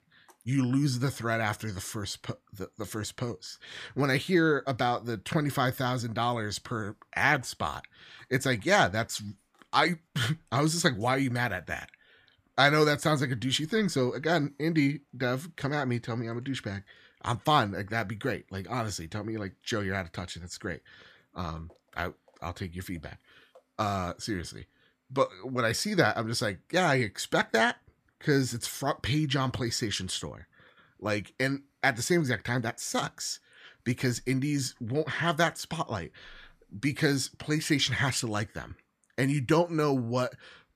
You lose the thread after the first po- the, the first post. When I hear about the twenty five thousand dollars per ad spot, it's like, yeah, that's I. I was just like, why are you mad at that? I know that sounds like a douchey thing. So again, indie dev, come at me. Tell me I'm a douchebag i'm fine like that'd be great like honestly tell me like joe you're out of touch and it's great um i i'll take your feedback uh seriously but when i see that i'm just like yeah i expect that because it's front page on playstation store like and at the same exact time that sucks because indies won't have that spotlight because playstation has to like them and you don't know what